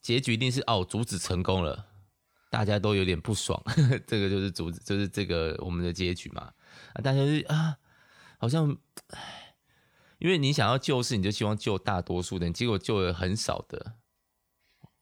结局一定是哦，阻止成功了，大家都有点不爽。呵呵这个就是阻止，就是这个我们的结局嘛。啊，大家就啊，好像唉，因为你想要救世，你就希望救大多数的人，结果救了很少的